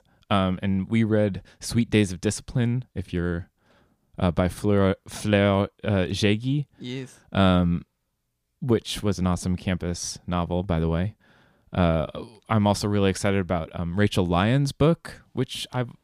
Um, and we read Sweet Days of Discipline, if you're uh, by Fleur, Fleur uh, Jegi, Yes. Um, which was an awesome campus novel, by the way. Uh, I'm also really excited about um, Rachel Lyon's book which I've